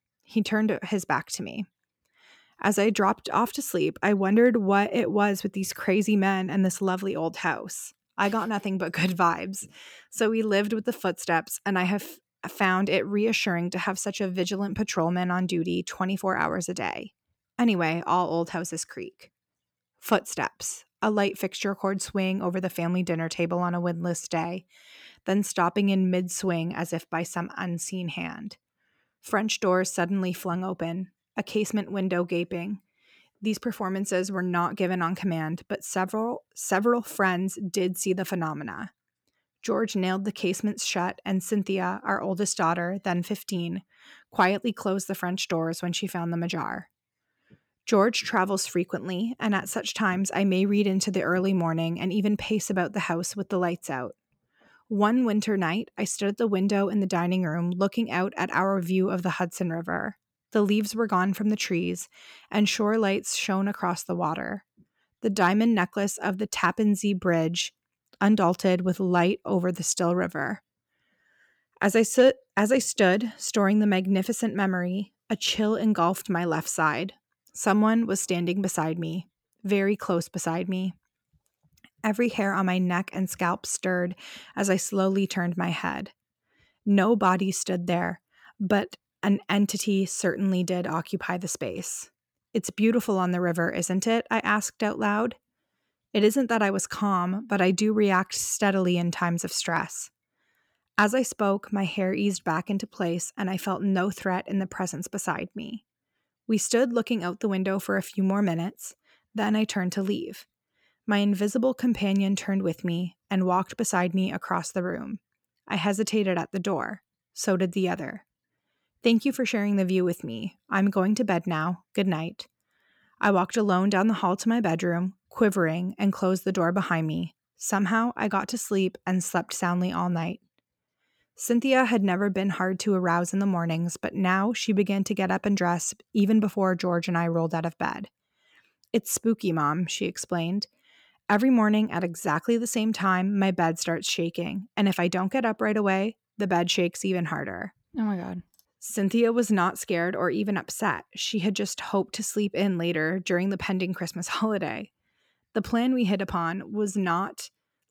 he turned his back to me as i dropped off to sleep i wondered what it was with these crazy men and this lovely old house i got nothing but good vibes so we lived with the footsteps and i have found it reassuring to have such a vigilant patrolman on duty twenty-four hours a day anyway all old houses creak footsteps. A light fixture cord swing over the family dinner table on a windless day, then stopping in mid-swing as if by some unseen hand. French doors suddenly flung open, a casement window gaping. These performances were not given on command, but several several friends did see the phenomena. George nailed the casements shut, and Cynthia, our oldest daughter, then 15, quietly closed the French doors when she found them ajar. George travels frequently, and at such times I may read into the early morning and even pace about the house with the lights out. One winter night, I stood at the window in the dining room looking out at our view of the Hudson River. The leaves were gone from the trees, and shore lights shone across the water. The diamond necklace of the Tappan Zee Bridge undaunted with light over the still river. As I, su- as I stood, storing the magnificent memory, a chill engulfed my left side. Someone was standing beside me, very close beside me. Every hair on my neck and scalp stirred as I slowly turned my head. No body stood there, but an entity certainly did occupy the space. It's beautiful on the river, isn't it? I asked out loud. It isn't that I was calm, but I do react steadily in times of stress. As I spoke, my hair eased back into place and I felt no threat in the presence beside me. We stood looking out the window for a few more minutes, then I turned to leave. My invisible companion turned with me and walked beside me across the room. I hesitated at the door. So did the other. Thank you for sharing the view with me. I'm going to bed now. Good night. I walked alone down the hall to my bedroom, quivering, and closed the door behind me. Somehow I got to sleep and slept soundly all night. Cynthia had never been hard to arouse in the mornings, but now she began to get up and dress even before George and I rolled out of bed. It's spooky, Mom, she explained. Every morning at exactly the same time, my bed starts shaking, and if I don't get up right away, the bed shakes even harder. Oh my God. Cynthia was not scared or even upset. She had just hoped to sleep in later during the pending Christmas holiday. The plan we hit upon was not